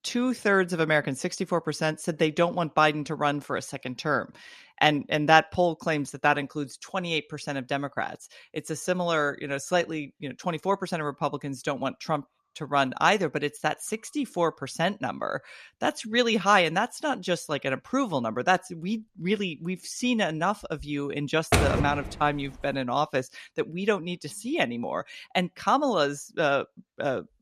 Two thirds of Americans, sixty-four percent, said they don't want Biden to run for a second term and And that poll claims that that includes twenty eight percent of Democrats. It's a similar you know slightly you know twenty four percent of Republicans don't want Trump to run either, but it's that sixty four percent number that's really high and that's not just like an approval number that's we really we've seen enough of you in just the amount of time you've been in office that we don't need to see anymore and Kamala's uh, uh